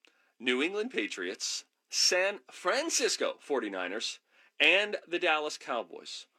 New England Patriots, San Francisco 49ers, and the Dallas Cowboys.